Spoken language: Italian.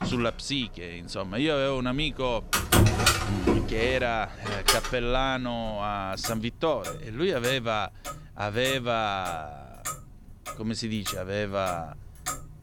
sulla psiche. Insomma, io avevo un amico mh, che era eh, cappellano a San Vittore e lui aveva. Aveva. Come si dice? Aveva.